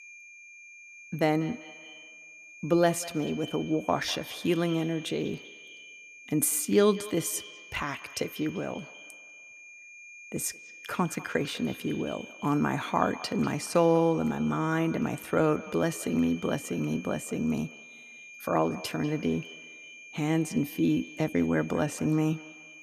then blessed me with a wash of healing energy and sealed this pact, if you will, this consecration, if you will, on my heart and my soul and my mind and my throat, blessing me, blessing me, blessing me for all eternity, hands and feet everywhere, blessing me.